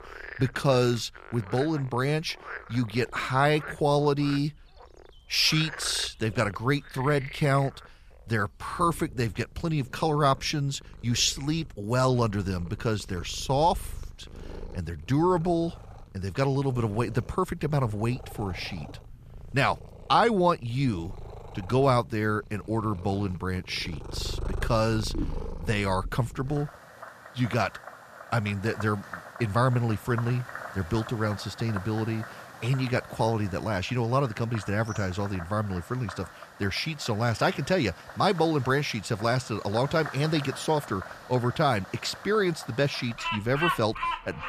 because with and Branch, you get high quality sheets they've got a great thread count they're perfect they've got plenty of color options you sleep well under them because they're soft and they're durable and they've got a little bit of weight the perfect amount of weight for a sheet now i want you to go out there and order bollin branch sheets because they are comfortable you got i mean they're environmentally friendly they're built around sustainability and you got quality that lasts. You know, a lot of the companies that advertise all the environmentally friendly stuff, their sheets don't last. I can tell you, my bowl and branch sheets have lasted a long time and they get softer over time. Experience the best sheets you've ever felt at